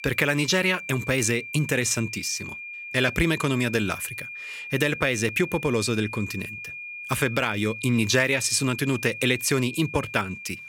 perché la Nigeria è un paese interessantissimo, è la prima economia dell'Africa ed è il paese più popoloso del continente. A febbraio in Nigeria si sono tenute elezioni importanti